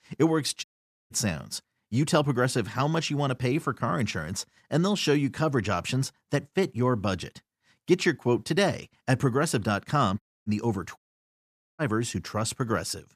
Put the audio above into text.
It works just it sounds. You tell Progressive how much you want to pay for car insurance, and they'll show you coverage options that fit your budget. Get your quote today at progressive.com join the over 28 drivers who trust Progressive.